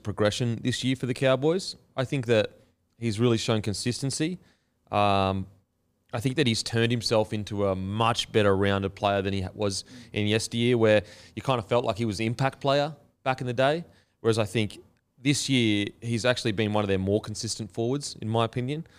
progression this year for the Cowboys. I think that he's really shown consistency. Um, I think that he's turned himself into a much better rounded player than he was in yesteryear where you kind of felt like he was an impact player back in the day. Whereas I think this year, he's actually been one of their more consistent forwards, in my opinion.